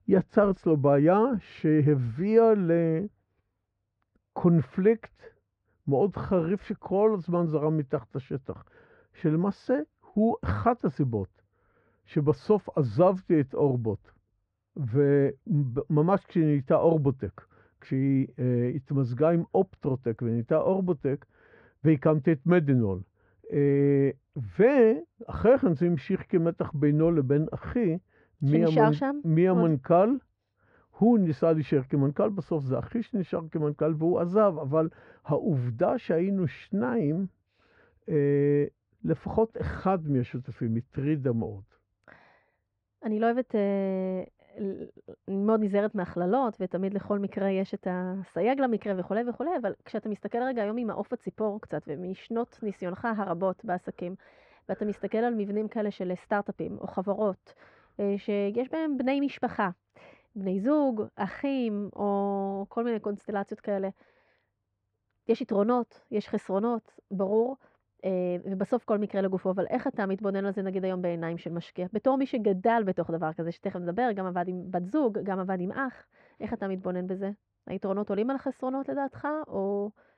יצר אצלו בעיה שהביאה לקונפליקט מאוד חריף, שכל הזמן זרם מתחת השטח. שלמעשה הוא אחת הסיבות שבסוף עזבתי את אורבוט, וממש כשהיא נהייתה אורבוטק, כשהיא אה, התמזגה עם אופטרוטק ונהייתה אורבוטק, והקמתי את מדינול. אה, ואחרי כן זה המשיך כמתח בינו לבין אחי. שנשאר מי המנ, שם? מי מאוד. המנכ״ל. הוא ניסה להישאר כמנכ״ל, בסוף זה אחי שנשאר כמנכ״ל והוא עזב, אבל העובדה שהיינו שניים, אה, לפחות אחד מהשותפים הטרידה מאוד. אני לא אוהבת... אה, אני מאוד נזהרת מהכללות, ותמיד לכל מקרה יש את שאתה... הסייג למקרה וכולי וכולי, אבל כשאתה מסתכל רגע היום עם העוף הציפור קצת, ומשנות ניסיונך הרבות בעסקים, ואתה מסתכל על מבנים כאלה של סטארט-אפים או חברות, אה, שיש בהם בני משפחה, בני זוג, אחים, או כל מיני קונסטלציות כאלה, יש יתרונות, יש חסרונות, ברור. ובסוף כל מקרה לגופו, אבל איך אתה מתבונן על זה נגיד היום בעיניים של משקיע? בתור מי שגדל בתוך דבר כזה, שתכף נדבר, גם עבד עם בת זוג, גם עבד עם אח, איך אתה מתבונן בזה? היתרונות עולים על החסרונות לדעתך, או